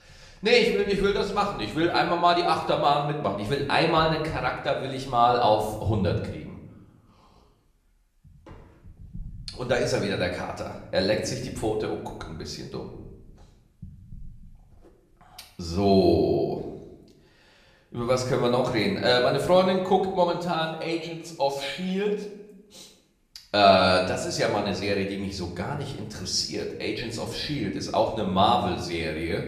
nee, ich will, ich will das machen. Ich will einmal mal die Achtermahnen mitmachen. Ich will einmal einen Charakter, will ich mal, auf 100 kriegen. Und da ist er wieder der Kater. Er leckt sich die Pfote und guckt ein bisschen dumm. So, über was können wir noch reden? Äh, meine Freundin guckt momentan Agents of Shield. Äh, das ist ja mal eine Serie, die mich so gar nicht interessiert. Agents of Shield ist auch eine Marvel-Serie.